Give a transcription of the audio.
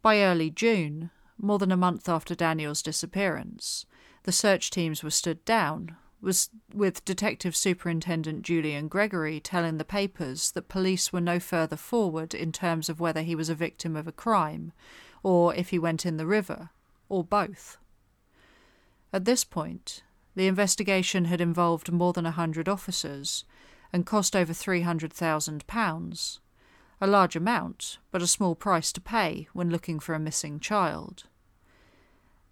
By early June, more than a month after Daniel's disappearance, the search teams were stood down, with Detective Superintendent Julian Gregory telling the papers that police were no further forward in terms of whether he was a victim of a crime, or if he went in the river, or both. At this point, the investigation had involved more than a hundred officers, and cost over 300,000 pounds a large amount but a small price to pay when looking for a missing child